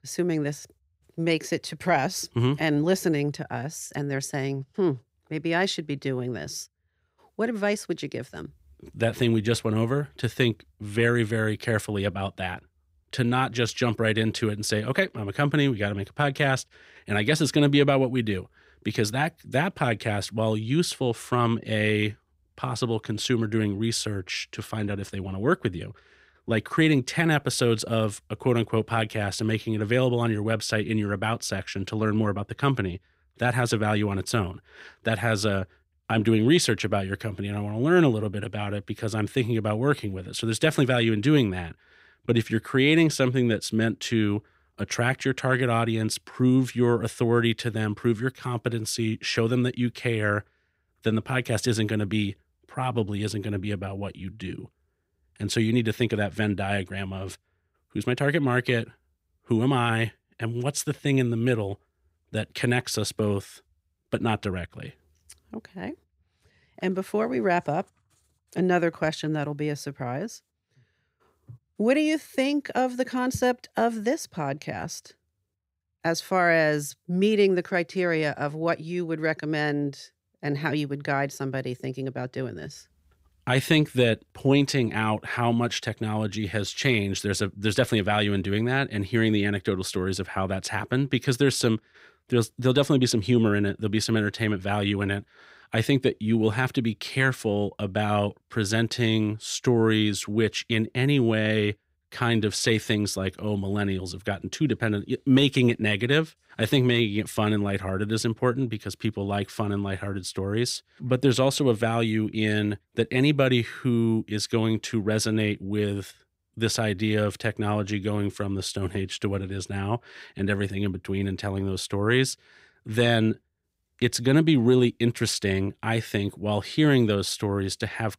assuming this makes it to press mm-hmm. and listening to us and they're saying, "Hmm, maybe I should be doing this." What advice would you give them? That thing we just went over to think very, very carefully about that. To not just jump right into it and say, "Okay, I'm a company, we got to make a podcast, and I guess it's going to be about what we do." Because that that podcast, while useful from a possible consumer doing research to find out if they want to work with you like creating 10 episodes of a quote unquote podcast and making it available on your website in your about section to learn more about the company that has a value on its own that has a I'm doing research about your company and I want to learn a little bit about it because I'm thinking about working with it so there's definitely value in doing that but if you're creating something that's meant to attract your target audience prove your authority to them prove your competency show them that you care then the podcast isn't going to be Probably isn't going to be about what you do. And so you need to think of that Venn diagram of who's my target market? Who am I? And what's the thing in the middle that connects us both, but not directly? Okay. And before we wrap up, another question that'll be a surprise. What do you think of the concept of this podcast as far as meeting the criteria of what you would recommend? And how you would guide somebody thinking about doing this. I think that pointing out how much technology has changed, there's a there's definitely a value in doing that, and hearing the anecdotal stories of how that's happened because there's some, there's there'll definitely be some humor in it, there'll be some entertainment value in it. I think that you will have to be careful about presenting stories which in any way Kind of say things like, oh, millennials have gotten too dependent, making it negative. I think making it fun and lighthearted is important because people like fun and lighthearted stories. But there's also a value in that anybody who is going to resonate with this idea of technology going from the Stone Age to what it is now and everything in between and telling those stories, then it's going to be really interesting i think while hearing those stories to have